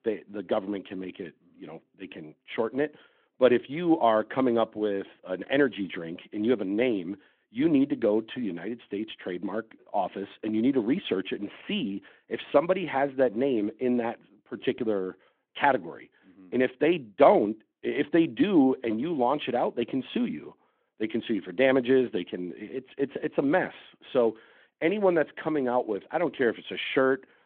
they, the government can make it you know they can shorten it but if you are coming up with an energy drink and you have a name you need to go to the united states trademark office and you need to research it and see if somebody has that name in that particular category mm-hmm. and if they don't if they do and you launch it out they can sue you they can sue you for damages they can it's it's it's a mess so anyone that's coming out with i don't care if it's a shirt